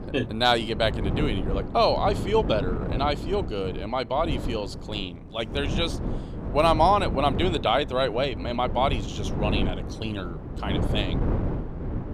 And now you get back into doing it. You're like, oh, I feel better and I feel good and my body feels clean. Like, there's just when I'm on it, when I'm doing the diet the right way, man, my body's just running at a cleaner kind of thing